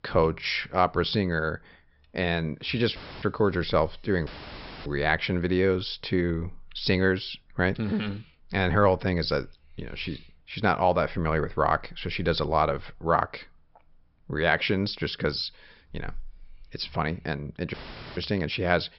coach, opera singer, and she just records herself doing reaction videos to singers, right? Mm-hmm. And her whole thing is that you know she, she's not all that familiar with rock so she does a lot of rock reactions just cuz you know it's funny and interesting and she has